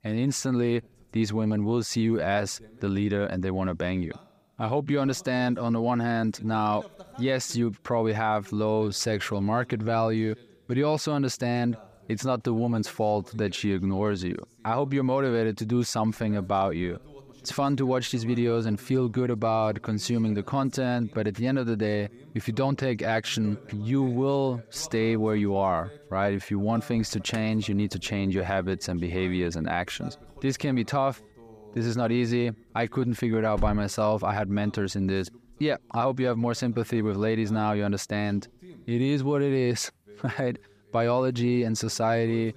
and instantly these women will see you as the leader and they want to bang you I hope you understand on the one hand now, yes, you probably have low sexual market value, but you also understand it's not the woman's fault that she ignores you. I hope you're motivated to do something about you. It's fun to watch these videos and feel good about consuming the content, but at the end of the day, if you don't take action, you will stay where you are, right? If you want things to change, you need to change your habits and behaviors and actions. This can be tough this is not easy i couldn't figure it out by myself i had mentors in this yeah i hope you have more sympathy with ladies now you understand it is what it is right biology and society